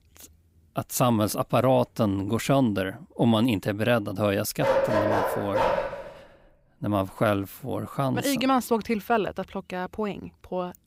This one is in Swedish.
att samhällsapparaten går sönder om man inte är beredd att höja skatten när man får när man själv får chansen. Men Ygeman såg tillfället att plocka poäng på